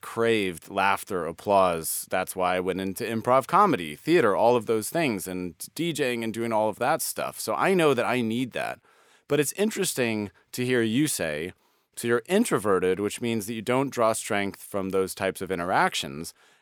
craved laughter, applause. That's why I went into improv comedy, theater, all of those things, and DJing and doing all of that stuff. So I know that I need that. But it's interesting to hear you say so you're introverted, which means that you don't draw strength from those types of interactions.